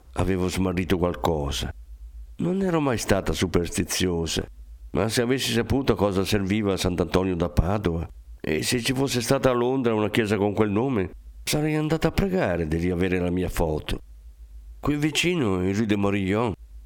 avevo smarrito qualcosa. Non ero mai stata superstiziosa, ma se avessi saputo a cosa serviva a Sant'Antonio da Padova e se ci fosse stata a Londra una chiesa con quel nome, sarei andata a pregare di riavere la mia foto. Qui vicino, in Rue de Morillon,